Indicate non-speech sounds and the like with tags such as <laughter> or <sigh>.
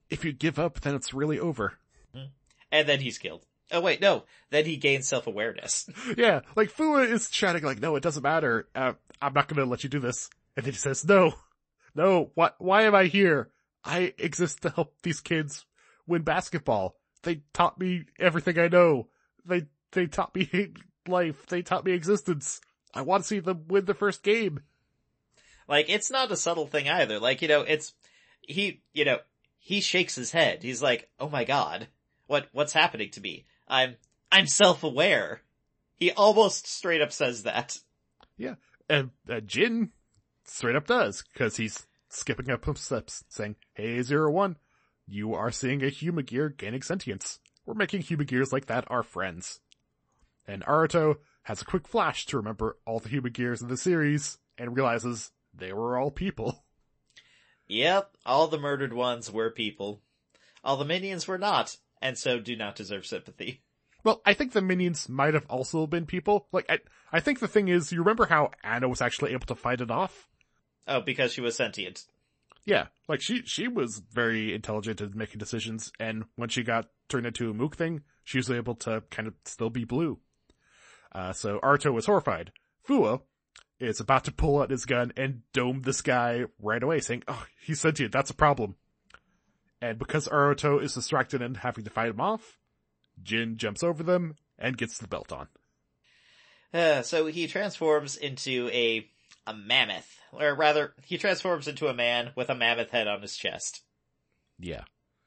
If you give up, then it's really over. And then he's killed. Oh, wait, no. Then he gains self awareness. <laughs> yeah, like Fua is chatting, like, no, it doesn't matter. Uh, I'm not going to let you do this. And then he says, no, no, why, why am I here? I exist to help these kids win basketball. They taught me everything I know, they, they taught me life, they taught me existence i want to see them win the first game like it's not a subtle thing either like you know it's he you know he shakes his head he's like oh my god what what's happening to me i'm i'm self-aware he almost straight up says that yeah and uh, jin straight up does because he's skipping up some steps saying hey zero one you are seeing a human gear gaining sentience we're making human gears like that our friends and aruto has a quick flash to remember all the human gears in the series, and realizes they were all people. Yep, all the murdered ones were people. All the minions were not, and so do not deserve sympathy. Well, I think the minions might have also been people. Like I I think the thing is, you remember how Anna was actually able to fight it off? Oh, because she was sentient. Yeah. Like she she was very intelligent in making decisions, and when she got turned into a mook thing, she was able to kind of still be blue. Uh, so Arto is horrified. Fuo is about to pull out his gun and dome this guy right away, saying, "Oh, he's sentient. That's a problem." And because Arto is distracted and having to fight him off, Jin jumps over them and gets the belt on. Uh, so he transforms into a a mammoth, or rather, he transforms into a man with a mammoth head on his chest. Yeah,